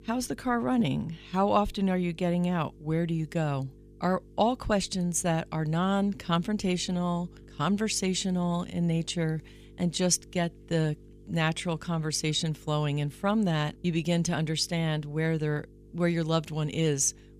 How's the car running? How often are you getting out? Where do you go? Are all questions that are non-confrontational, conversational in nature and just get the natural conversation flowing. and from that, you begin to understand where there, where your loved one is